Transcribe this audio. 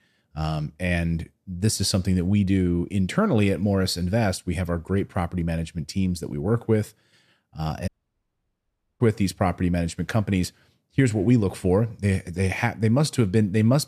Um, and this is something that we do internally at Morris Invest. We have our great property management teams that we work with. Uh, and with, these property management companies, Here's what we look for. They they, ha- they must have been they